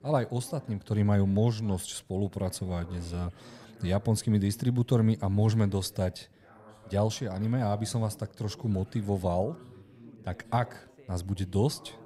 ale aj ostatným, ktorí majú možnosť spolupracovať s japonskými distribútormi a môžeme dostať ďalšie anime. A aby som vás tak trošku motivoval, tak ak nás bude dosť